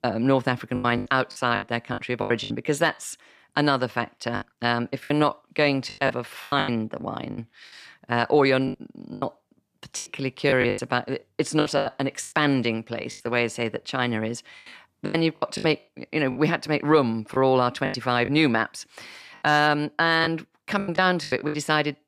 North African wines outside their country of origin because that's another factor. Um, if you're not going to ever find the wine, uh, or you're not particularly curious about it's not a, an expanding place the way i say that china is then you've got to make you know we had to make room for all our 25 new maps um, and coming down to it we decided